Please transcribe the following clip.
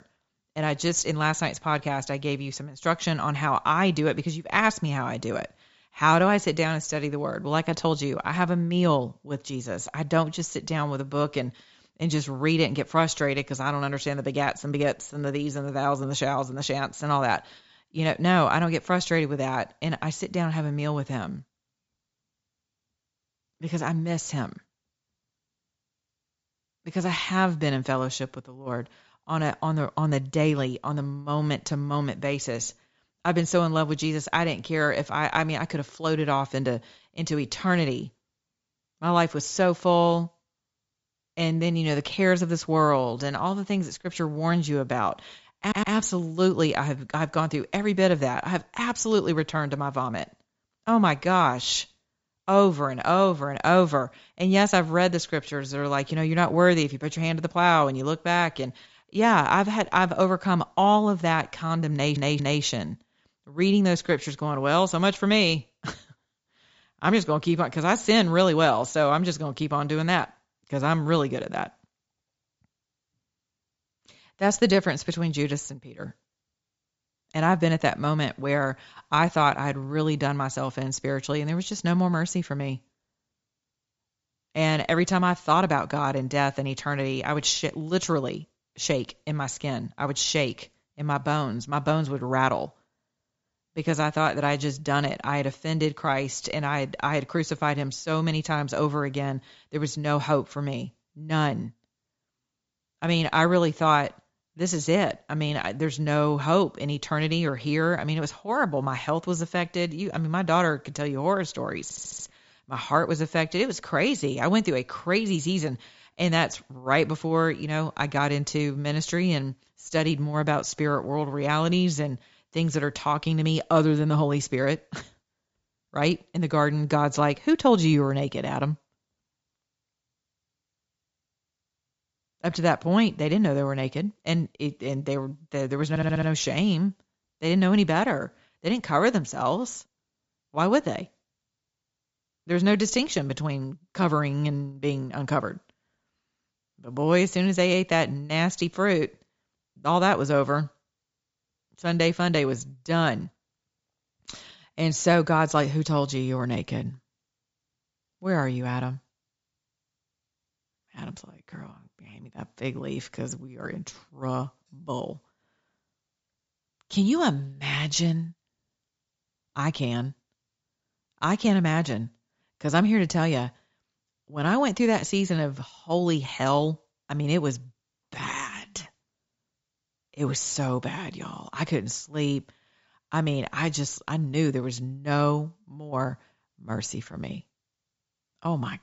And I just, in last night's podcast, I gave you some instruction on how I do it because you've asked me how I do it. How do I sit down and study the word? Well, like I told you, I have a meal with Jesus, I don't just sit down with a book and and just read it and get frustrated because I don't understand the begats and begets and the these and the thous and the shalls and the shants and all that, you know. No, I don't get frustrated with that. And I sit down and have a meal with him because I miss him. Because I have been in fellowship with the Lord on a on the on the daily on the moment to moment basis. I've been so in love with Jesus, I didn't care if I. I mean, I could have floated off into into eternity. My life was so full and then you know the cares of this world and all the things that scripture warns you about absolutely i have i've gone through every bit of that i have absolutely returned to my vomit oh my gosh over and over and over and yes i've read the scriptures that are like you know you're not worthy if you put your hand to the plow and you look back and yeah i've had i've overcome all of that condemnation reading those scriptures going well so much for me i'm just going to keep on cuz i sin really well so i'm just going to keep on doing that cuz i'm really good at that that's the difference between Judas and Peter. And I've been at that moment where I thought I'd really done myself in spiritually, and there was just no more mercy for me. And every time I thought about God and death and eternity, I would sh- literally shake in my skin. I would shake in my bones. My bones would rattle because I thought that I had just done it. I had offended Christ and I I had crucified him so many times over again. There was no hope for me. None. I mean, I really thought. This is it. I mean, I, there's no hope in eternity or here. I mean, it was horrible. My health was affected. You I mean, my daughter could tell you horror stories. My heart was affected. It was crazy. I went through a crazy season and that's right before, you know, I got into ministry and studied more about spirit world realities and things that are talking to me other than the Holy Spirit. right? In the garden God's like, "Who told you you were naked, Adam?" Up to that point, they didn't know they were naked. And it, and they were they, there was no shame. They didn't know any better. They didn't cover themselves. Why would they? There's no distinction between covering and being uncovered. But boy, as soon as they ate that nasty fruit, all that was over. Sunday, fun day was done. And so God's like, Who told you you were naked? Where are you, Adam? Adam's like, Girl, i me that big leaf cuz we are in trouble. Can you imagine? I can. I can't imagine cuz I'm here to tell you when I went through that season of holy hell, I mean it was bad. It was so bad, y'all. I couldn't sleep. I mean, I just I knew there was no more mercy for me. Oh my